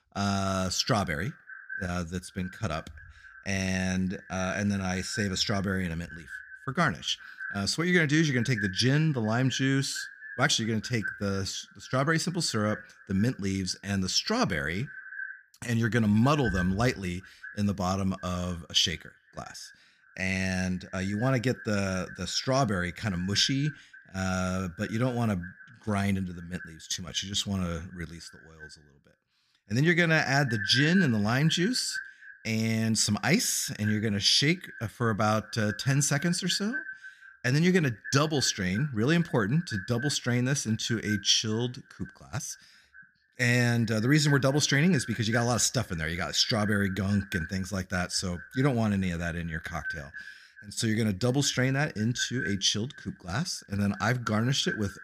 uh, strawberry uh, that's been cut up and uh, and then I save a strawberry and a mint leaf for garnish. Uh, so what you're going to do is you're going to take the gin, the lime juice. Well, actually, you're going to take the, the strawberry simple syrup, the mint leaves, and the strawberry, and you're going to muddle them lightly in the bottom of a shaker glass. And uh, you want to get the the strawberry kind of mushy, uh, but you don't want to grind into the mint leaves too much. You just want to release the oils a little bit. And then you're going to add the gin and the lime juice and some ice and you're going to shake for about uh, 10 seconds or so and then you're going to double strain really important to double strain this into a chilled coupe glass and uh, the reason we're double straining is because you got a lot of stuff in there you got strawberry gunk and things like that so you don't want any of that in your cocktail and so you're going to double strain that into a chilled coupe glass and then i've garnished it with